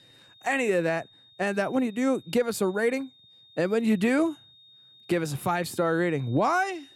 any of that. And that when you do, give us a rating. And when you do, give us a five-star rating. Why?